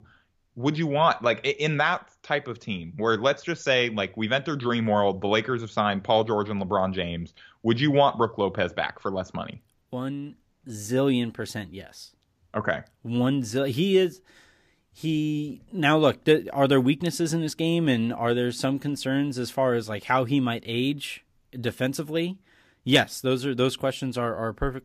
Would you want, like, in that type of team, where let's just say, like, we've entered Dream World, the Lakers have signed Paul George and LeBron James, would you want Brooke Lopez back for less money? One zillion percent, yes. Okay. One zillion. He is, he, now look, th- are there weaknesses in this game, and are there some concerns as far as, like, how he might age defensively? Yes, those are, those questions are, are